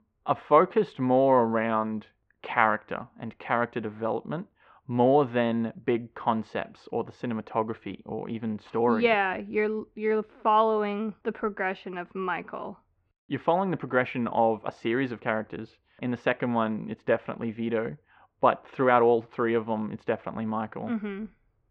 are focused more around character and character development, more than big concepts or the cinematography or even story. Yeah, you're you're following the progression of Michael. You're following the progression of a series of characters. In the second one, it's definitely Vito, but throughout all three of them, it's definitely Michael.